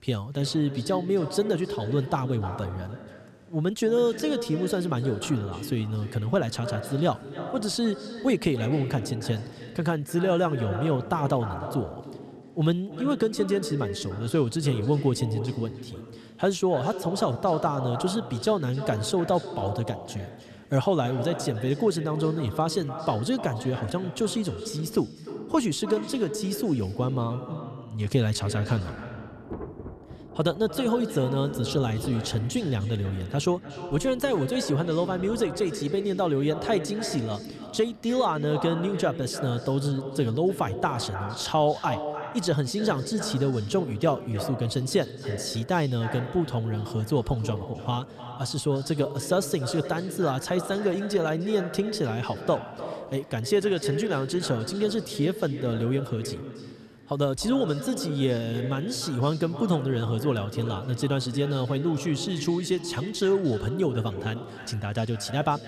片哦、喔，但是比较没有真的去讨论大胃王本人。我们觉得这个题目算是蛮有趣的啦，所以呢可能会来查查资料，或者是我也可以来问问看芊芊，看看资料量有没有大到能做。我们因为跟芊芊其实蛮熟的，所以我之前也问过芊芊这个问题，她是说她从小到大呢就是比较难感受到饱的感觉，而后来我在减肥的过程当中呢也发现饱这个感觉好像就是一种激素，或许是跟这个激素有关吗？嗯，也可以来查查看哦。好的，那最后一则呢，则是来自于陈俊良的留言。他说：“我居然在我最喜欢的 LoFi Music 这一集被念到留言，太惊喜了。J Dilla 呢跟 New j a b p e r s 呢都是这个 LoFi 大神哦，超爱，一直很欣赏志奇,奇的稳重语调、语速跟声线，很期待呢跟不同人合作碰撞的火花。”而是说这个 Assessing 是个单字啊，拆三个音节来念，听起来好逗。哎、欸，感谢这个陈俊良的支持，哦。今天是铁粉的留言合集。好的，其实我们自己也蛮喜欢跟不同的人合作聊天了。那这段时间呢，会陆续试出一些强者我朋友的访谈，请大家就期待吧